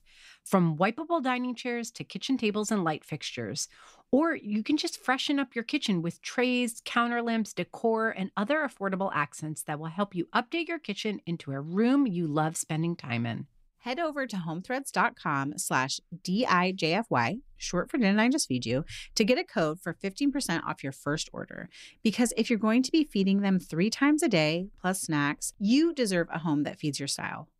from wipeable dining chairs to kitchen tables and light fixtures. Or you can just freshen up your kitchen with trays, counter lamps, decor, and other affordable accents that will help you update your kitchen into a room you love spending time in. Head over to homethreads.com slash D I J F Y, short for Didn't I Just Feed You, to get a code for 15% off your first order. Because if you're going to be feeding them three times a day plus snacks, you deserve a home that feeds your style.